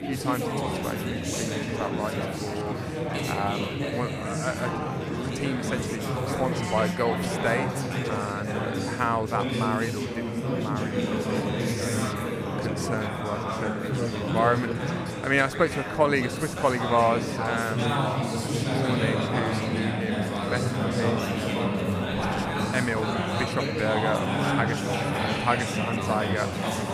a few times he talked about his mixed feelings about riding for um, a, a, a team essentially sponsored by a gulf state. And, and how that married or didn't marry with his concern for, as i said, the environment. i mean, i spoke to a colleague, a swiss colleague of ours, um, this morning who knew him better than me, um, emil bischofberger of the tagus uh,